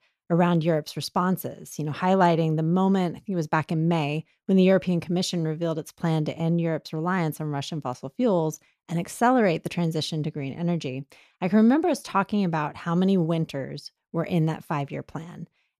around europe's responses you know highlighting the moment i think it was back in may when the european commission revealed its plan to end europe's reliance on russian fossil fuels and accelerate the transition to green energy. I can remember us talking about how many winters were in that five year plan